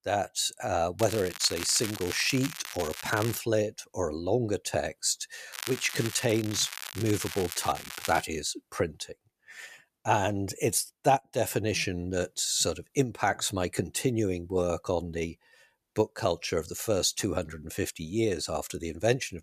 that, uh, whether it's a single sheet or a pamphlet or a longer text, which contains movable type—that is, printing. And it's that definition that sort of impacts my continuing work on the book culture of the first 250 years after the invention